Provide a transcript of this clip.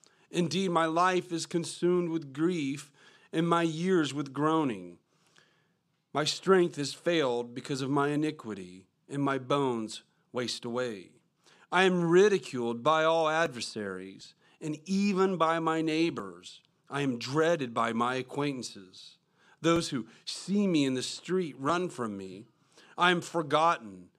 Indeed, my life is consumed with grief and my years with groaning. My strength has failed because of my iniquity, and my bones waste away. I am ridiculed by all adversaries and even by my neighbors. I am dreaded by my acquaintances. Those who see me in the street run from me. I am forgotten,